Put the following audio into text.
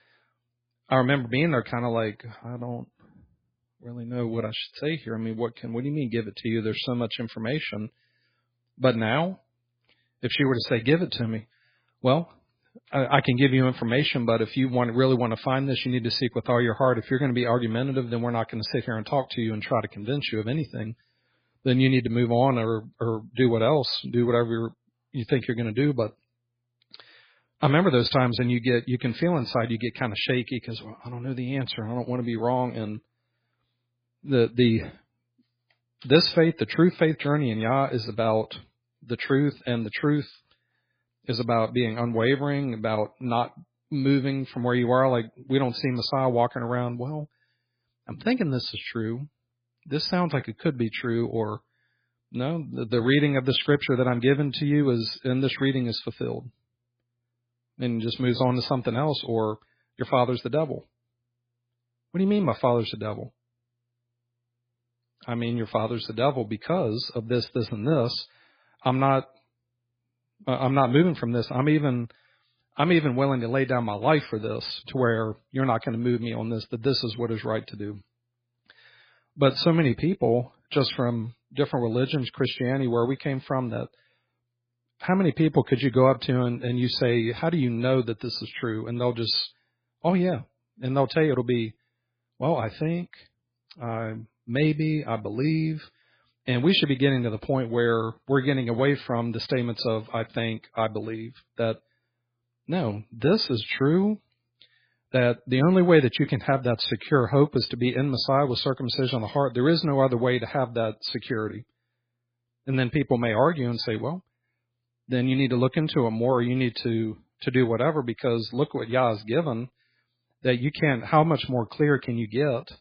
I remember being there kind of like, I don't really know what I should say here. I mean, what can, what do you mean, give it to you? There's so much information. But now, if she were to say, give it to me, well, I, I can give you information, but if you want to really want to find this, you need to seek with all your heart. If you're going to be argumentative, then we're not going to sit here and talk to you and try to convince you of anything. Then you need to move on or, or do what else, do whatever you think you're going to do. But I remember those times, and you get you can feel inside. You get kind of shaky because well, I don't know the answer, and I don't want to be wrong. And the the this faith, the true faith journey in Yah is about the truth, and the truth is about being unwavering, about not moving from where you are. Like we don't see Messiah walking around. Well, I'm thinking this is true. This sounds like it could be true, or no? The, the reading of the scripture that I'm given to you is, and this reading is fulfilled and just moves on to something else or your father's the devil what do you mean my father's the devil i mean your father's the devil because of this this and this i'm not i'm not moving from this i'm even i'm even willing to lay down my life for this to where you're not going to move me on this that this is what is right to do but so many people just from different religions christianity where we came from that how many people could you go up to and, and you say, How do you know that this is true? And they'll just, oh yeah. And they'll tell you, it'll be, well, I think, I uh, maybe, I believe. And we should be getting to the point where we're getting away from the statements of, I think, I believe, that, no, this is true. That the only way that you can have that secure hope is to be in Messiah with circumcision on the heart. There is no other way to have that security. And then people may argue and say, well. Then you need to look into it more. Or you need to to do whatever because look what Yah is given that you can't, how much more clear can you get